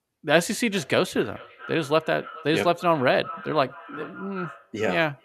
the SEC just goes to them. They just left that. They just yep. left it on red. They're like, mm, yeah. yeah.